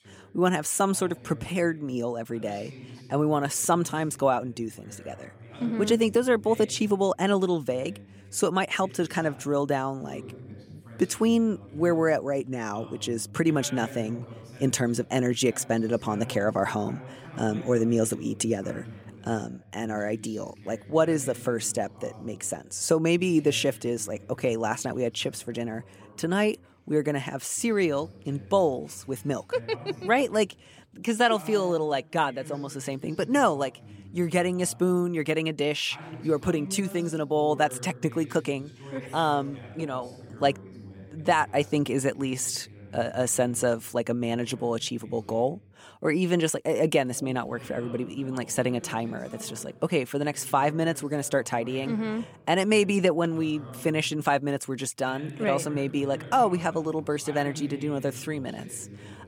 we wanna have some sort of prepared meal every day, and we wanna sometimes go out and do things together. Mm-hmm. Which I think those are both achievable and a little vague. So it might help to kind of drill down like between where we're at right now, which is pretty much nothing in terms of energy expended upon the care of our home um, or the meals that we eat together um, and our ideal. Like, what is the first step that makes sense? So maybe the shift is like, okay, last night we had chips for dinner, tonight, we are going to have cereal in bowls with milk, right? Like, because that'll feel a little like, God, that's almost the same thing. But no, like, you're getting a spoon, you're getting a dish, you are putting two things in a bowl. That's technically cooking. Um, you know, like, that I think is at least. A sense of like a manageable, achievable goal, or even just like again, this may not work for everybody. But even like setting a timer, that's just like okay, for the next five minutes, we're going to start tidying. Mm-hmm. And it may be that when we finish in five minutes, we're just done. It right. also may be like oh, we have a little burst of energy to do another three minutes.